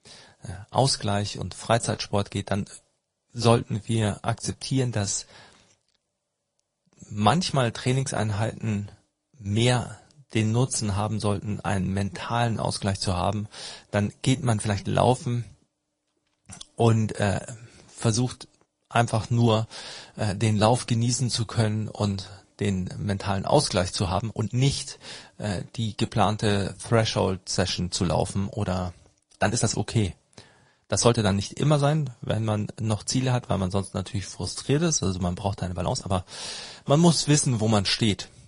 Ausgleich und Freizeitsport geht, dann sollten wir akzeptieren, dass manchmal Trainingseinheiten mehr den Nutzen haben sollten, einen mentalen Ausgleich zu haben. Dann geht man vielleicht laufen und äh, versucht, einfach nur äh, den Lauf genießen zu können und den mentalen Ausgleich zu haben und nicht äh, die geplante Threshold-Session zu laufen oder dann ist das okay. Das sollte dann nicht immer sein, wenn man noch Ziele hat, weil man sonst natürlich frustriert ist. Also man braucht eine Balance, aber man muss wissen, wo man steht.